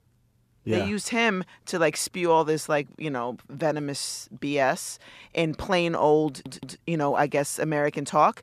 They used him to like spew all this like, you know, venomous BS in plain old, you know, I guess American talk.